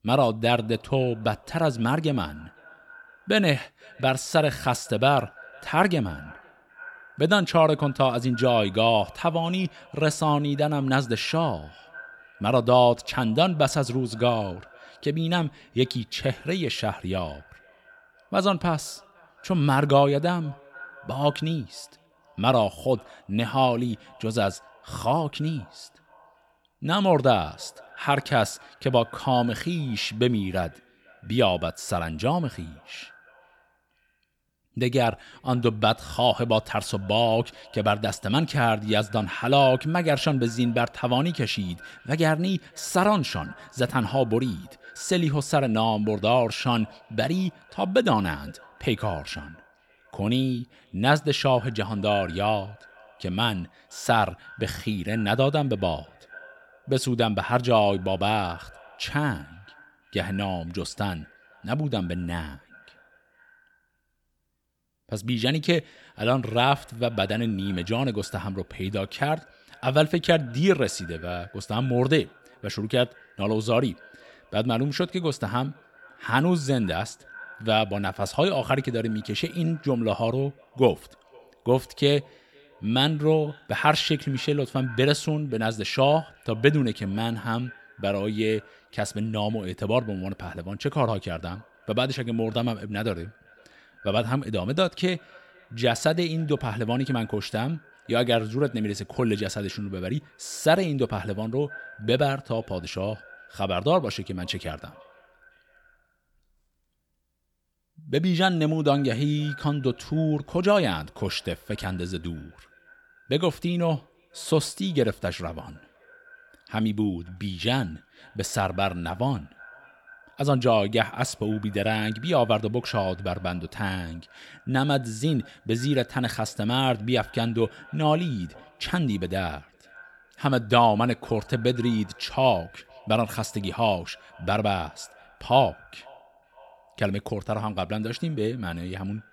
مرا درد تو بدتر از مرگ من بنه بر سر خسته بر ترگ من بدن چاره کن تا از این جایگاه توانی رسانیدنم نزد شاه مرا داد چندان بس از روزگار که بینم یکی چهره شهریار و از آن پس چون مرگایدم باک نیست مرا خود نهالی جز از خاک نیست نمرده است هر کس که با کام خیش بمیرد بیابد سرانجام خیش دگر آن دو بد خواه با ترس و باک که بر دست من کرد یزدان حلاک مگرشان به زین بر توانی کشید وگرنی سرانشان زتنها برید سلیح و سر نام بری تا بدانند پیکارشان کنی نزد شاه جهاندار یاد که من سر به خیره ندادم به باد بسودم به هر جای بابخت چنگ گه جستن نبودم به ننگ پس بیژنی که الان رفت و بدن نیمه جان گستهم هم رو پیدا کرد اول فکر کرد دیر رسیده و گستهم مرده و شروع کرد نالوزاری بعد معلوم شد که گستهم هم هنوز زنده است و با نفس آخری که داره میکشه این جمله ها رو گفت گفت که من رو به هر شکل میشه لطفا برسون به نزد شاه تا بدونه که من هم برای کسب نام و اعتبار به عنوان پهلوان چه کارها کردم و بعدش اگه مردم هم اب نداره و بعد هم ادامه داد که جسد این دو پهلوانی که من کشتم یا اگر زورت نمیرسه کل جسدشون رو ببری سر این دو پهلوان رو ببر تا پادشاه خبردار باشه که من چه کردم به بیژن نمود آنگهی کان دو تور کجایند کشته فکنده دور بگفتین و سستی گرفتش روان همی بود بیجن به سربر نوان از آن جاگه اسب او بیدرنگ بیاورد و بکشاد بر بند و تنگ نمد زین به زیر تن خسته مرد بیافکند و نالید چندی به درد همه دامن کرته بدرید چاک بران خستگیهاش بربست پاک کلمه کرتر هم قبلا داشتیم به معنای همون